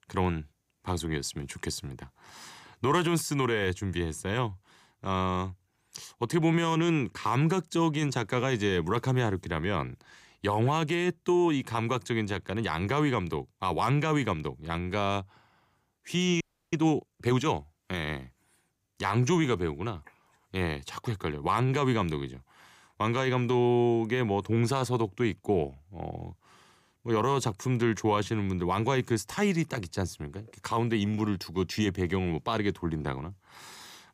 그런 방송이었으면 좋겠습니다. 노라 존스 노래 준비했어요. 어, 어떻게 어 보면은 감각적인 작가가 이제 무라카미 하루키라면 영화계 또이 감각적인 작가는 양가위 감독 아 왕가위 감독 양가휘도 배우죠. 예, 양조위가 배우구나. 예, 자꾸 헷갈려요. 왕가위 감독이죠. 왕가이 감독의 뭐 동사 서독도 있고 어뭐 여러 작품들 좋아하시는 분들 왕가이 그 스타일이 딱 있지 않습니까 가운데 인물을 두고 뒤에 배경을 뭐 빠르게 돌린다거나